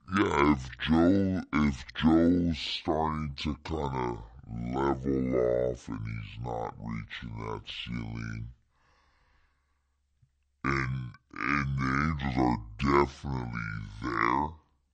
yeah. If Joe, if Joe's starting to kind of level off and he's not reaching that ceiling, and and the Angels are definitely there.